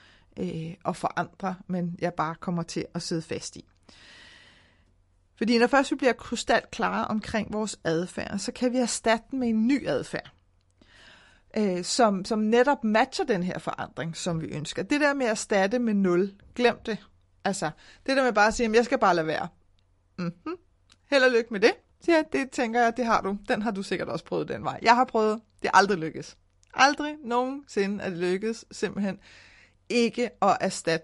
øh, at forandre, men jeg bare kommer til at sidde fast i. Fordi når først vi bliver kristalt klare omkring vores adfærd, så kan vi erstatte den med en ny adfærd. Øh, som, som netop matcher den her forandring, som vi ønsker. Det der med at erstatte med 0, glem det. Altså, det der med bare at sige, at jeg skal bare lade være. Mm-hmm. Held og lykke med det. Ja, det tænker jeg, det har du. Den har du sikkert også prøvet den vej. Jeg har prøvet. Det har aldrig lykkes. Aldrig nogensinde er det lykkes. Simpelthen ikke at